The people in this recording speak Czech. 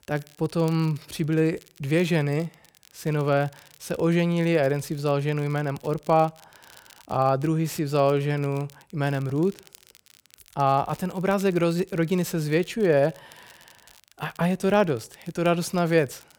tak potom přibyly dvě ženy, synové se oženili a jeden si vzal ženu jménem Orpa a druhý si vzal ženu jménem Ruth. A, a ten obrázek roz, rodiny se zvětšuje, a, a je to radost, je to radostná věc.